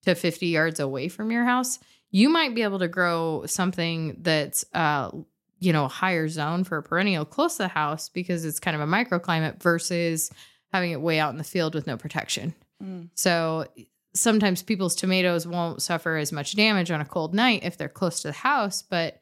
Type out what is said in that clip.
to 50 yards away from your house. You might be able to grow something that's, uh, you know a higher zone for a perennial close to the house because it's kind of a microclimate versus having it way out in the field with no protection mm. so sometimes people's tomatoes won't suffer as much damage on a cold night if they're close to the house but